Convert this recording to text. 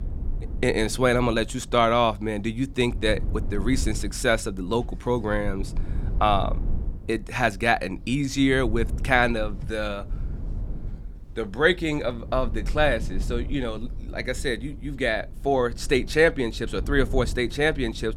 and, and Swain, I'm gonna let you start off, man. Do you think that with the recent success of the local programs, um, it has gotten easier with kind of the the breaking of, of the classes? So, you know, like I said, you you've got four state championships or three or four state